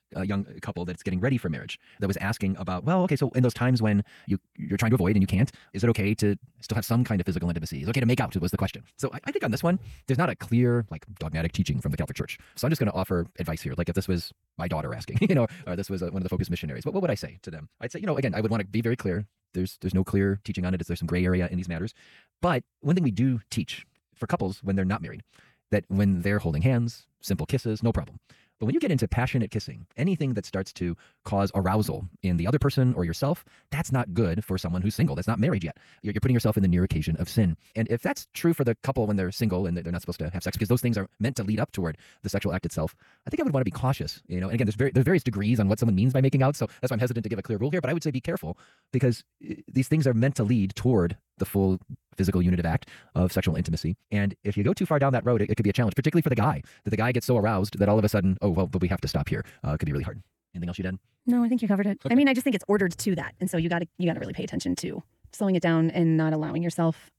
uh, young couple that's getting ready for marriage that was asking about well okay so in those times when you you're trying to avoid and you can't is it okay to Still have some kind of physical intimacy? Is okay to make out? Was the question. So I, I think on this one, there's not a clear, like, dogmatic teaching from the Catholic Church. So I'm just going to offer advice here. Like, if this was my daughter asking, you know, or this was a, one of the focused missionaries, what, what would I say to them? I'd say, you know, again, I would want to be very clear. There's there's no clear teaching on it. There's some gray area in these matters. But one thing we do teach. For couples when they're not married, that when they're holding hands, simple kisses, no problem. But when you get into passionate kissing, anything that starts to cause arousal in the other person or yourself. That's not good for someone who's single. That's not married yet. You're, you're putting yourself in the near occasion of sin. And if that's true for the couple when they're single and they're not supposed to have sex because those things are meant to lead up toward the sexual act itself, I think I would want to be cautious. You know, and again, there's very there's various degrees on what someone means by making out. So that's why I'm hesitant to give a clear rule here. But I would say be careful because these things are meant to lead toward the full physical unit of act of sexual intimacy. And if you go too far down that road, it, it could be a challenge, particularly for the guy, that the guy gets so aroused that all of a sudden, oh well, but we have to stop here. Uh, it could be really hard. Anything else you'd add? No, I think you covered it. Okay. I mean, I just think it's ordered to that. And so you gotta you gotta really pay attention to slowing it down and not allowing yourself